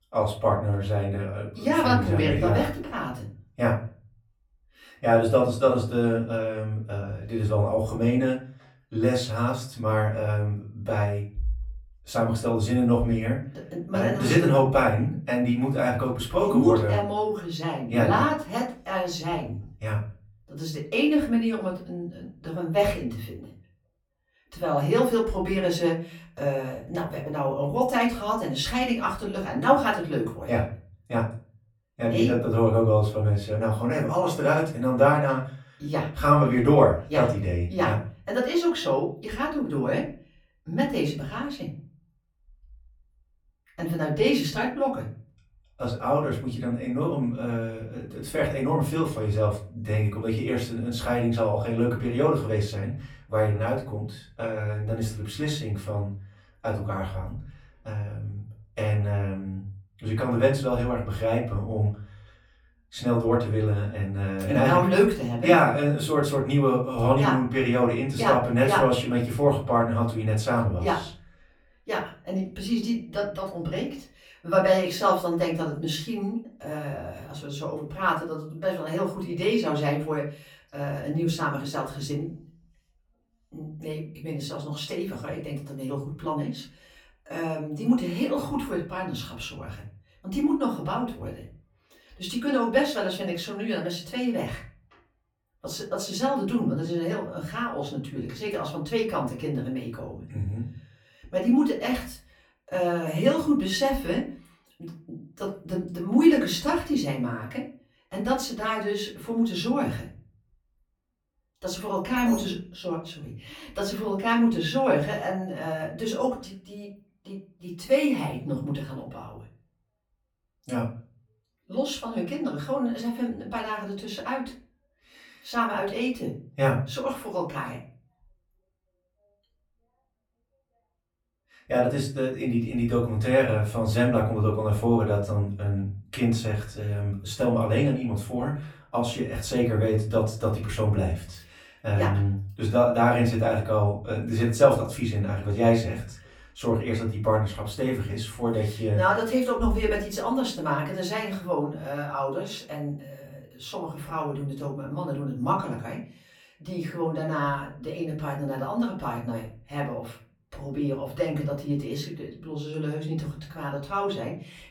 Als partner zijn de... Uh, ja, waar probeer zijn, ik dan ja. weg te praten. Ja, ja dus dat is, dat is de... Um, uh, dit is wel een algemene leshaast, maar um, bij... Samengestelde zinnen nog meer. De, maar, uh, er zit de, een hoop pijn en die moet eigenlijk ook besproken worden. Die moet worden. er mogen zijn, ja, laat die, het er zijn. Ja. Dat is de enige manier om het een, een, er een weg in te vinden. Terwijl heel veel proberen ze, uh, nou we hebben nou een rot tijd gehad en een scheiding achter de lucht en nou gaat het leuk worden. Ja, ja. ja nee? die, dat, dat hoor ik ook wel eens van mensen. Nou gewoon even alles eruit en dan daarna ja. gaan we weer door, ja. dat idee. Ja. Ja. En dat is ook zo, je gaat ook door met deze bagage. En vanuit deze startblokken. Als ouders moet je dan enorm... Uh, het, het vergt enorm veel van jezelf, denk ik. Omdat je eerst een, een scheiding zal al geen leuke periode geweest zijn. Waar je dan uitkomt. En uh, dan is er de beslissing van uit elkaar gaan. Um, en... Um, dus ik kan de wens wel heel erg begrijpen om snel door te willen. En, uh, en, en eigenlijk, nou leuk te hebben. Ja, en een soort, soort nieuwe honeymoon periode ja. in te stappen. Ja, net ja. zoals je met je vorige partner had toen je net samen was. Ja. Ja, en die, precies die, dat, dat ontbreekt. Waarbij ik zelf dan denk dat het misschien, uh, als we er zo over praten, dat het best wel een heel goed idee zou zijn voor uh, een nieuw samengezeld gezin. Nee, ik meen het zelfs nog steviger. Ik denk dat het een heel goed plan is. Um, die moeten heel goed voor het partnerschap zorgen, want die moet nog gebouwd worden. Dus die kunnen ook best wel eens, vind ik, zo nu en dan met z'n tweeën weg. Wat ze, wat ze zelden doen, want het is een heel een chaos natuurlijk. Zeker als van twee kanten kinderen meekomen. Ja. Mm-hmm. Maar die moeten echt uh, heel goed beseffen dat de, de moeilijke start die zij maken. En dat ze daar dus voor moeten zorgen. Dat ze voor elkaar, oh. moeten, zor- sorry. Dat ze voor elkaar moeten zorgen. En uh, dus ook die, die, die, die tweeheid nog moeten gaan opbouwen. Ja. Los van hun kinderen. Gewoon eens even een paar dagen ertussen uit. Samen uit eten. Ja. Zorg voor elkaar. Ja, dat is in die die documentaire van Zembla. komt het ook al naar voren dat dan een kind zegt: stel me alleen aan iemand voor. als je echt zeker weet dat dat die persoon blijft. Ja. Dus daarin zit eigenlijk al. uh, er zit hetzelfde advies in eigenlijk wat jij zegt. Zorg eerst dat die partnerschap stevig is voordat je. Nou, dat heeft ook nog weer met iets anders te maken. Er zijn gewoon uh, ouders. en uh, sommige vrouwen doen het ook, maar mannen doen het makkelijker. die gewoon daarna de ene partner naar de andere partner hebben. of. Proberen of denken dat hij het is. Ik bedoel, ze zullen heus niet te, te kwade trouw zijn.